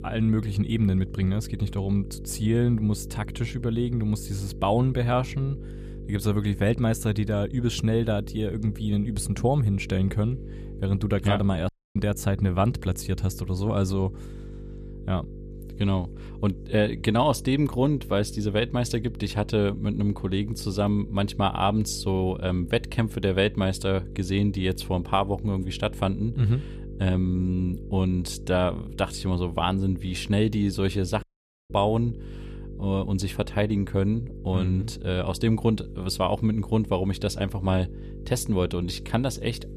allen möglichen Ebenen mitbringen. Ne? Es geht nicht darum zu zielen, du musst taktisch überlegen, du musst dieses Bauen beherrschen. Da gibt es ja wirklich Weltmeister, die da übelst schnell da dir irgendwie einen übelsten Turm hinstellen können, während du da gerade ja. mal erst in der Zeit eine Wand platziert hast oder so. Also ja, genau. Und äh, genau aus dem Grund, weil es diese Weltmeister gibt, ich hatte mit einem Kollegen zusammen manchmal abends so ähm, Wettkämpfe der Weltmeister gesehen, die jetzt vor ein paar Wochen irgendwie stattfanden. Mhm. Ähm, und da dachte ich immer so Wahnsinn, wie schnell die solche Sachen hochbauen und sich verteidigen können und mhm. äh, aus dem Grund, es war auch mit ein Grund, warum ich das einfach mal testen wollte und ich kann das echt